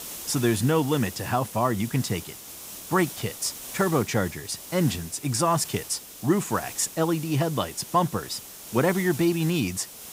So there's no limit to how far you can take it. Brake kits, turbochargers, engines, exhaust kits, roof racks, LED headlights, bumpers, whatever your baby needs,